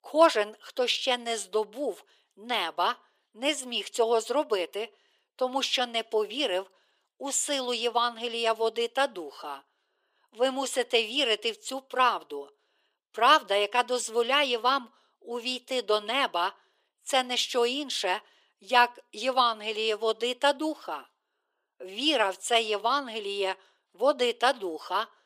Кожен, хто ще не здобув неба, не зміг цього зробити? Тому що не повірив у силу Євангелія води та духа, ви мусите вірити в цю правду, правда, яка дозволяє вам увійти до неба, це не що інше, як Євангеліє води та духа. Віра в це Євангеліє води та духа